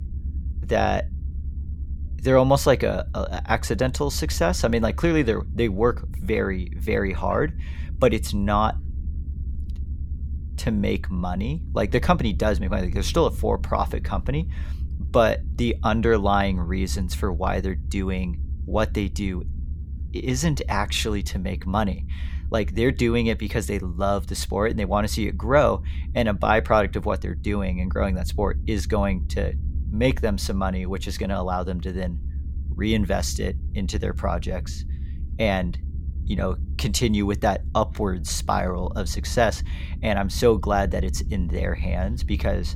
that they're almost like a, a accidental success i mean like clearly they they work very very hard but it's not to make money like the company does make money like, they're still a for profit company but the underlying reasons for why they're doing what they do isn't actually to make money like they're doing it because they love the sport and they want to see it grow and a byproduct of what they're doing and growing that sport is going to make them some money which is going to allow them to then reinvest it into their projects and you know continue with that upward spiral of success and I'm so glad that it's in their hands because